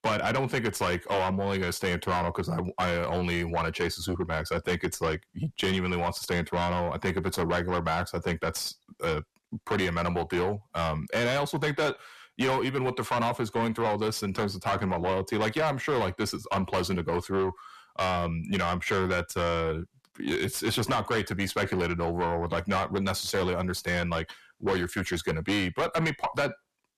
but I don't think it's like, oh, I'm only going to stay in Toronto because I, I only want to chase the Supermax. I think it's like he genuinely wants to stay in Toronto. I think if it's a regular Max, I think that's a pretty amenable deal um and i also think that you know even with the front office going through all this in terms of talking about loyalty like yeah i'm sure like this is unpleasant to go through um you know i'm sure that uh it's it's just not great to be speculated over or like not necessarily understand like where your future is going to be but i mean part, that